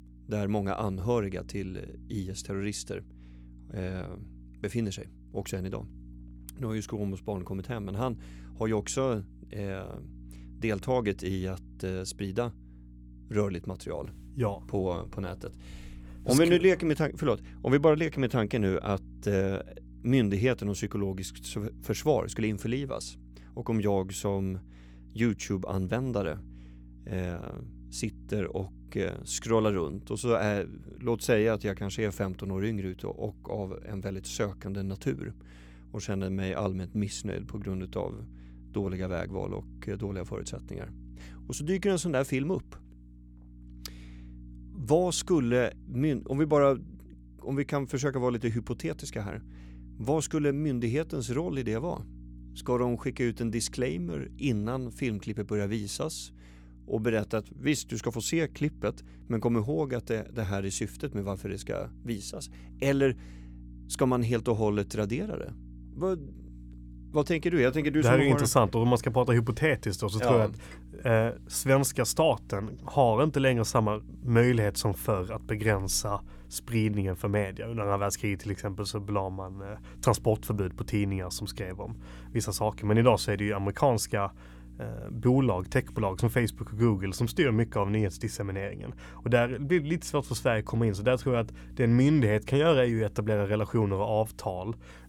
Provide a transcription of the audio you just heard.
där många anhöriga till IS-terrorister eh, befinner sig också än idag. Nu har ju Skråmos barn kommit hem men han har ju också eh, deltagit i att eh, sprida rörligt material ja. på, på nätet. Om vi nu leker med tanke, förlåt, om vi bara leker med tanken nu att eh, myndigheten och psykologiskt försvar skulle införlivas och om jag som Youtube-användare eh, sitter och scrollar runt. och så är, Låt säga att jag kanske är 15 år yngre ute och av en väldigt sökande natur och känner mig allmänt missnöjd på grund av dåliga vägval och dåliga förutsättningar. Och så dyker en sån där film upp. Vad skulle, my- om vi bara, Om vi kan försöka vara lite hypotetiska här, vad skulle myndighetens roll i det vara? Ska de skicka ut en disclaimer innan filmklippet börjar visas och berätta att visst du ska få se klippet men kom ihåg att det, det här är syftet med varför det ska visas? Eller ska man helt och hållet radera det? Vad vad tänker du? Jag tänker du det här är intressant en... och om man ska prata hypotetiskt då, så ja. tror jag att eh, svenska staten har inte längre samma möjlighet som förr att begränsa spridningen för media. När andra världskriget till exempel så blar man eh, transportförbud på tidningar som skrev om vissa saker. Men idag så är det ju amerikanska bolag, techbolag som Facebook och Google som styr mycket av nyhetsdissemineringen. Och där det blir det lite svårt för Sverige att komma in. Så där tror jag att det en myndighet kan göra är ju att etablera relationer och avtal.